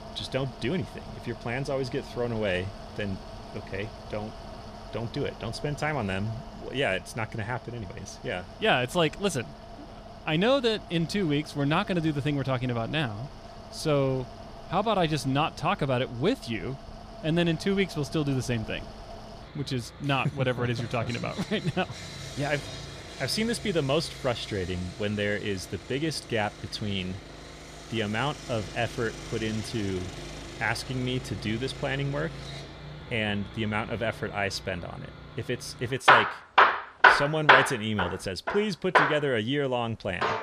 just don't do anything. If your plans always get thrown away, then okay, don't don't do it. Don't spend time on them. Well, yeah, it's not going to happen anyways. Yeah. Yeah, it's like listen. I know that in 2 weeks we're not going to do the thing we're talking about now. So how about I just not talk about it with you and then in 2 weeks we'll still do the same thing which is not whatever it is you're talking about right now. Yeah, I've I've seen this be the most frustrating when there is the biggest gap between the amount of effort put into asking me to do this planning work and the amount of effort I spend on it. If it's if it's like someone writes an email that says, "Please put together a year-long plan."